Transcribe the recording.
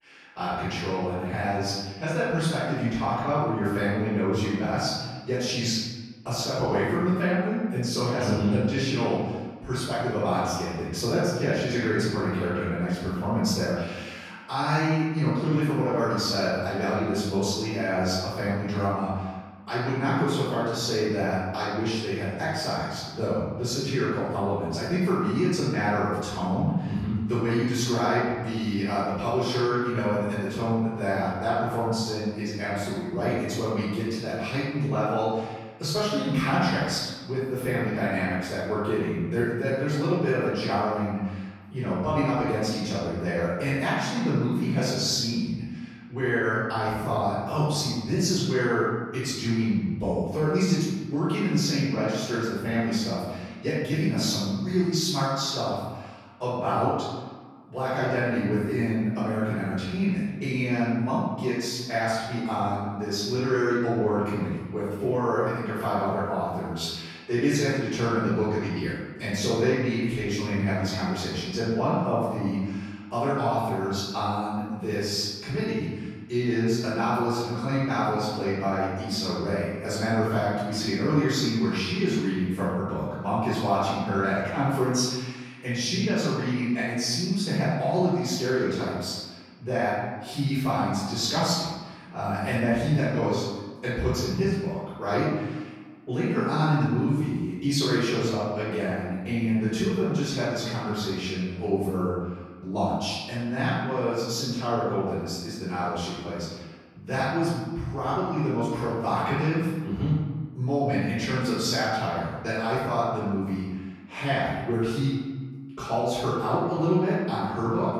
out of control and has has that perspective you talk about where your family knows you best yet she's a step away from the family and so has mm-hmm. an additional perspective of honesty i think so that's yeah she's a great supporting character and a nice performance there i you know clearly from what i've already said i value this mostly as a family drama i would not go so far to say that i wish they had excised though the satirical elements i think for me it's a matter of tone mm-hmm. the way you describe the uh, the publisher you know and, and the tone that that performance is in is absolutely right it's when we get to that heightened level especially in contrast with the family dynamics that we're getting there, there there's a little bit of a jarring you know butting up against each other there and actually the movie has a scene where i mm-hmm. thought oh see this is where It's doing both, or at least it's working in the same register as the family stuff, yet giving us some really smart stuff about. Black identity within American entertainment. And Monk gets asked to be on this literary award committee with four, I think, or five other authors. They basically have to determine the book of the year. And so they meet occasionally and have these conversations. And one of the other authors on this committee is a novelist, an acclaimed novelist, played by Issa Ray. As a matter of fact, we see an earlier scene where she is reading from her book. Monk is watching her at a conference. And she does a reading, and it seems to have all of these stereotypes that he finds disgusting, uh, and that he then goes and puts in his book. Right later on in the movie, Issa Rae shows up again, and the two of them just have this conversation over lunch. And that was Sintara Golden is is the novelist she plays. That was probably the most provocative mm-hmm. moment in terms of satire that I thought the movie had, where he calls her out a little bit on her book